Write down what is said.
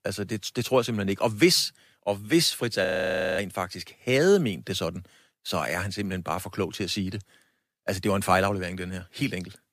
Altså, det, det tror jeg simpelthen ikke. Og hvis, og hvis Fritz Alstrøm rent faktisk havde ment det sådan, så er han simpelthen bare for klog til at sige det. Altså, det var en fejlaflevering, den her. Helt enkelt.